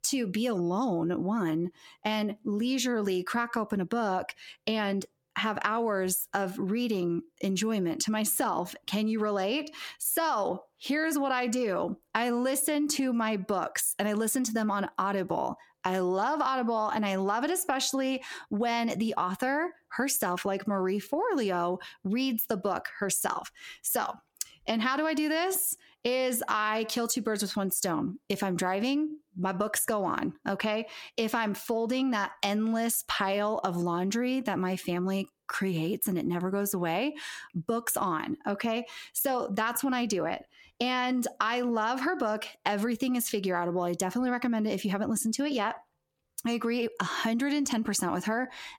to be alone one and leisurely crack open a book and have hours of reading enjoyment to myself can you relate so here's what i do i listen to my books and i listen to them on audible i love audible and i love it especially when the author herself like marie forleo reads the book herself so and how do i do this is i kill two birds with one stone if i'm driving my books go on. Okay. If I'm folding that endless pile of laundry that my family creates and it never goes away, books on. Okay. So that's when I do it. And I love her book, Everything is Figure Outable. I definitely recommend it if you haven't listened to it yet. I agree 110% with her.